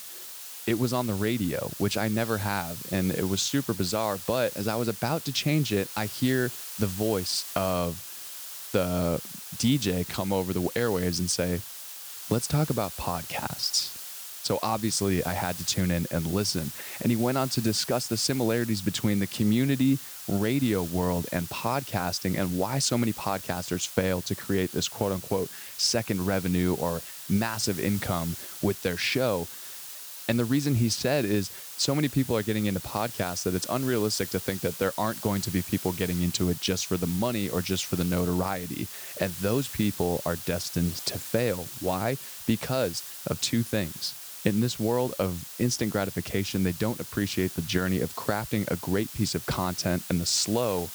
it was on the radio, which I never have. And it was super bizarre. But as I was about to change it, I hear the voice of the DJ come over the airwaves and say, Let's talk about podcasts. So, obviously, I had to tune in and listen. And he went on to discuss the similarities between the community radio world and podcasting and why so many podcasters fail to create this quote unquote second revenue or massive income with their show. And the reason he said is so many people are getting into podcasts that it's unrealistic to think that there aren't going to be people getting into it just for the money or just for the notoriety. And those people are destined to fail. Why? Because of two things. In this world of instant gratification, they don't appreciate the journey of crafting a great piece of content and the slow,